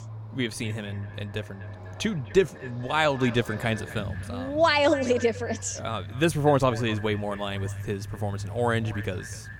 We have seen him in, in different two different wildly different kinds of films. Um, wildly different. Uh, this performance obviously is way more in line with his performance in Orange because